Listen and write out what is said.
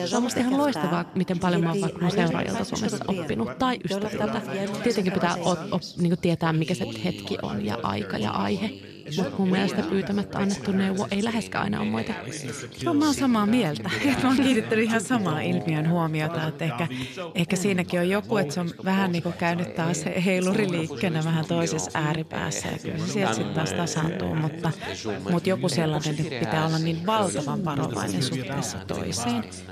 se on musta ihan loistavaa, miten paljon mä oon vaikka mun seuraajilta Suomessa oppinut tai ystäviltä. Tietenkin pitää o, o, niin tietää, mikä se hetki on ja aika ja aihe. Mutta mun mielestä pyytämättä annettu neuvo ei läheskään aina moite. Joo, mä oon samaa mieltä. Et mä oon kiinnittänyt ihan samaa ilmiön huomiota, että ehkä, ehkä siinäkin on joku, että se on vähän niin kuin käynyt taas heiluriliikkeenä vähän toisessa ääripäässä ja kyllä se sieltä sitten taas tasaantuu. Mutta, mutta joku sellainen, että pitää olla niin valtavan varovainen suhteessa toiseen